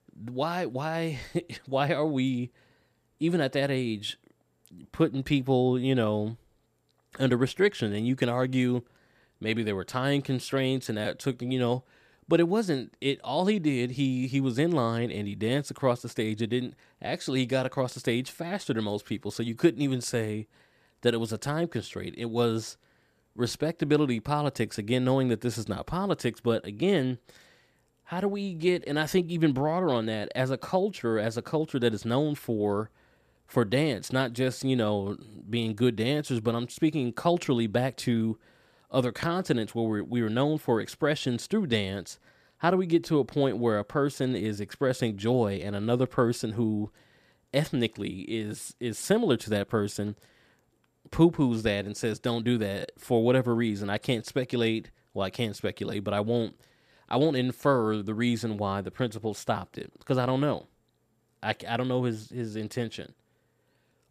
Why, why, why are we, even at that age, putting people, you know, under restriction? And you can argue, maybe there were time constraints and that took, you know, but it wasn't it. All he did, he he was in line and he danced across the stage. It didn't actually. He got across the stage faster than most people, so you couldn't even say. That it was a time constraint. It was respectability politics. Again, knowing that this is not politics, but again, how do we get? And I think even broader on that, as a culture, as a culture that is known for for dance, not just you know being good dancers, but I'm speaking culturally back to other continents where we're, we were known for expressions through dance. How do we get to a point where a person is expressing joy, and another person who ethnically is, is similar to that person? pooh poohs that and says don't do that for whatever reason i can't speculate well i can't speculate but i won't i won't infer the reason why the principal stopped it because i don't know I, I don't know his his intention